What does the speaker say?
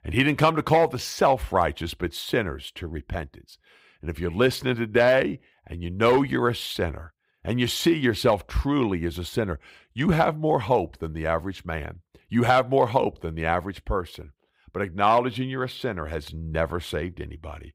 And He didn't come to call the self righteous, but sinners to repentance. And if you're listening today and you know you're a sinner, and you see yourself truly as a sinner, you have more hope than the average man, you have more hope than the average person. But acknowledging you're a sinner has never saved anybody.